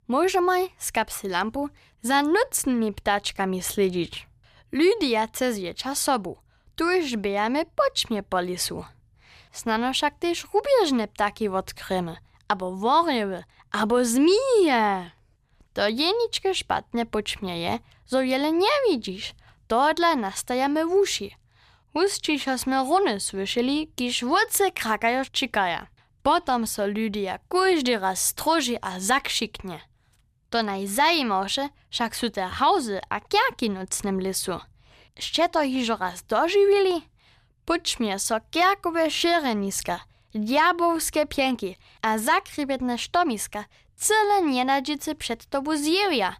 może my, z kapsy lampu, za nocnymi ptaczkami śledzić? Lydia chce zjechać na sobą. Tu już bijemy paczmie polisu. Snaną szaktyś rubieżne ptaki wod albo Abo albo abo zmije! To jeniczka szpatne paczmieje, zo wiele nie widzisz, to dla nas w uszy. włóżi. runy słyszyli, kijś kraka krakają czikaja. Potom są so ludzie, kujś raz troż i zakrzyknie. To najzajemniejsze, że jak są te hałzy, a kiełki nocnym lesu. Szcze to już raz dożywili? Póć mięso kiełkowe szereń diabłowskie pięki, a zakrybietne sztomiska, nie nienadziejcy przed Tobą zjeł ja.